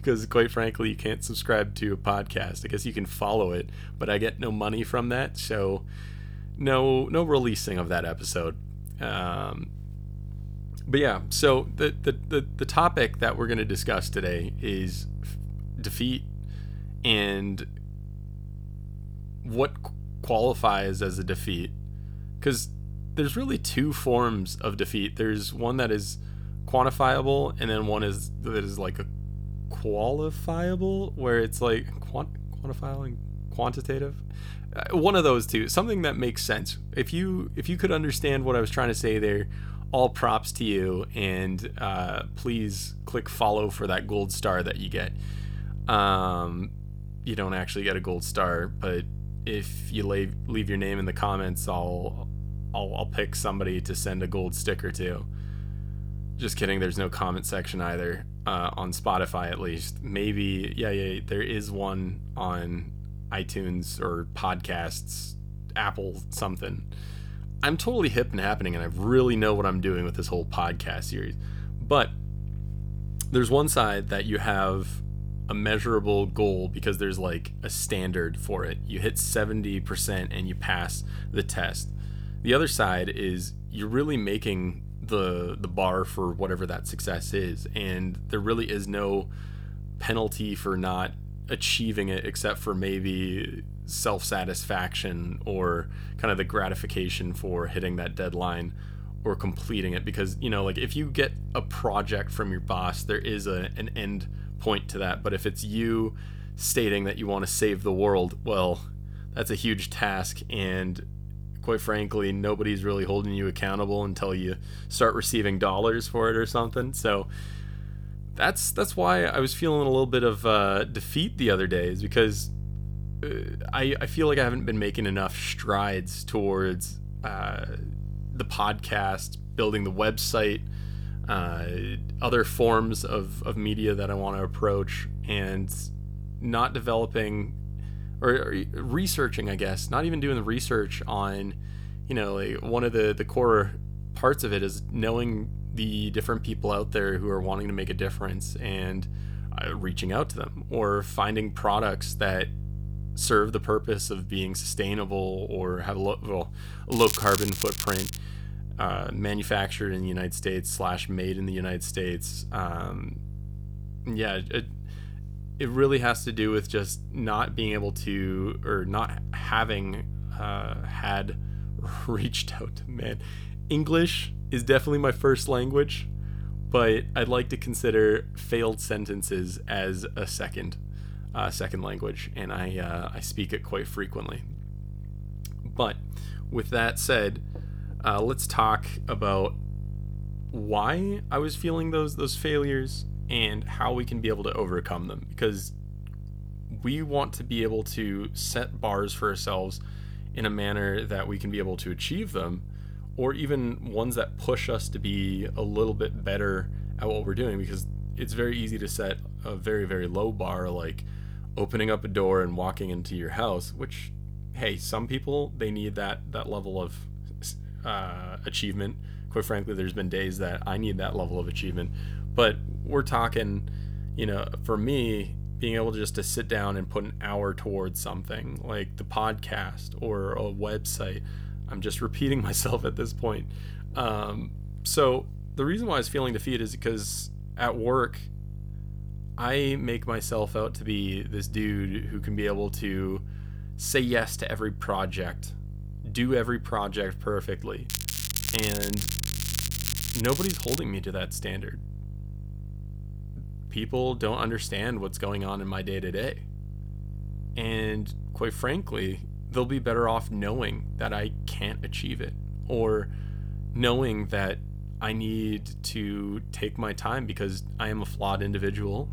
quite frankly you can't subscribe to a podcast i guess you can follow it but i get no money from that so no no releasing of that episode um, but yeah so the the the, the topic that we're going to discuss today is f- defeat and what qualifies as a defeat because there's really two forms of defeat there's one that is Quantifiable, and then one is that is like a qualifiable, where it's like quant quantifiable and quantitative. Uh, one of those two, something that makes sense. If you if you could understand what I was trying to say there, all props to you. And uh, please click follow for that gold star that you get. Um, you don't actually get a gold star, but if you leave, leave your name in the comments, I'll, I'll I'll pick somebody to send a gold sticker to. Just kidding. There's no comment section either uh, on Spotify, at least. Maybe, yeah, yeah, there is one on iTunes or podcasts, Apple, something. I'm totally hip and happening, and I really know what I'm doing with this whole podcast series. But there's one side that you have a measurable goal because there's like a standard for it. You hit 70% and you pass the test. The other side is you're really making the the bar for whatever that success is and there really is no penalty for not achieving it except for maybe self-satisfaction or kind of the gratification for hitting that deadline or completing it because you know like if you get a project from your boss there is a, an end point to that but if it's you stating that you want to save the world well that's a huge task and quite frankly nobody's really holding you accountable until you start receiving dollars for it or something so that's that's why i was feeling a little bit of uh, defeat the other days, is because I, I feel like i haven't been making enough strides towards uh, the podcast building the website uh, other forms of of media that i want to approach and not developing or researching, I guess, not even doing the research on, you know, like one of the the core parts of it is knowing the different people out there who are wanting to make a difference and uh, reaching out to them or finding products that serve the purpose of being sustainable or have a low well, low carbon footprint, uh, manufactured in the United States slash made in the United States. Um, yeah. It, it really has to do with just not being able to or not having uh, had reached out to men english is definitely my first language but i'd like to consider failed sentences as a second uh, second language and I, uh, I speak it quite frequently but with that said uh, let's talk about why i was feeling those those failures and how we can be able to overcome them because we want to be able to set bars for ourselves in a manner that we can be able to achieve them or even ones that push us to be a little bit better at what we're doing because it's very easy to set a very very low bar like opening up a door and walking into your house which hey some people they need that that level of uh, achievement quite frankly there's been days that i need that level of achievement but we're talking, you know, for me, being able just to sit down and put an hour towards something like the podcast or a website. I'm just repeating myself at this point. Um, so, the reason why I was feeling defeated is because at work, I make myself out to be this dude who can be able to say yes to every project, do every project perfectly. And nobody's holding me to that standard. People don't understand what's going on in my day to day. And quite frankly, they'll be better off knowing that I can't achieve it or knowing that I need to take my time because I am a flawed individual.